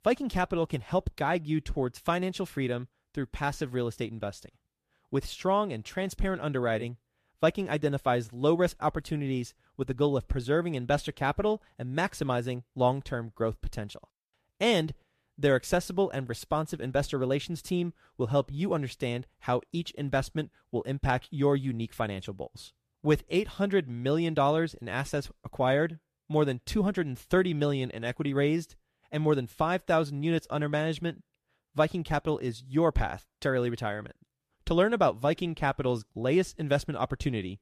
Viking Capital can help guide you towards financial freedom through passive real estate investing. With strong and transparent underwriting, Viking identifies low-risk opportunities with the goal of preserving investor capital and maximizing long-term growth potential. And their accessible and responsive investor relations team will help you understand how each investment will impact your unique financial goals. With $800 million in assets acquired, more than $230 million in equity raised, and more than 5,000 units under management, Viking Capital is your path to early retirement. To learn about Viking Capital's latest investment opportunity,